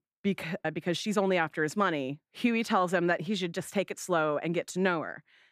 because she's only after his money. Huey tells him that he should just take it slow and get to know her.